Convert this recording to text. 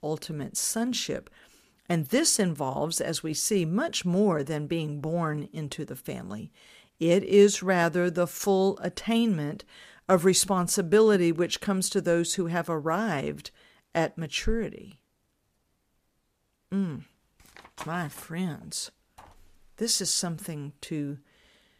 ultimate sonship, and this involves, as we see, much more than being born into the family. It is rather the full attainment. Of responsibility, which comes to those who have arrived at maturity. Mm, my friends, this is something to